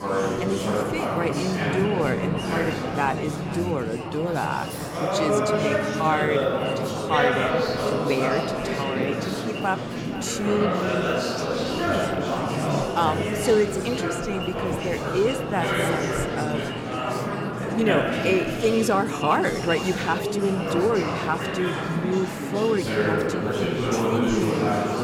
And if you think, right, endure, and part of that is dura, dura, which is to make hard, to harden, to bear, to tolerate, to keep up, to maintain. Mm-hmm. Um, so it's interesting because there is that sense of you know a things are hard right you have to endure you have to move forward you have to continue